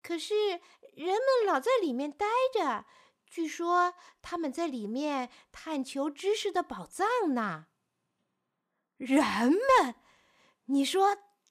可是人们老在里面待着，据说他们在里面探求知识的宝藏呢。人们，你说